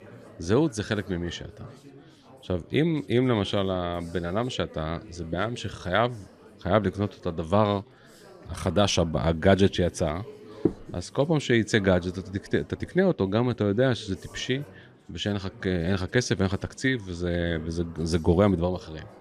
זהות זה חלק ממי שאתה. עכשיו, אם, אם למשל הבן אדם שאתה, זה בעיים שחייב לקנות את הדבר החדש, הגאדג'ט שיצא. אז כל פעם שייצא גאדג' אתה תקנה אותו גם אתה יודע שזה טיפשי ושאין לך, לך כסף ואין לך תקציב וזה, וזה גורע מדברים אחרים.